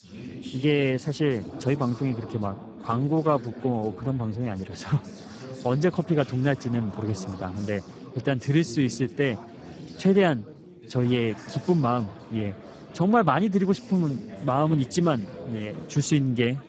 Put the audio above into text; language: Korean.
이게 사실 저희 방송이 그렇게 막 광고가 붙고 그런 방송이 아니라서 언제 커피가 동날지는 모르겠습니다. 근데 일단 들을 수 있을 때 최대한 저희의 기쁜 마음 예. 정말 많이 드리고 싶은 마음은 있지만 예, 줄수 있는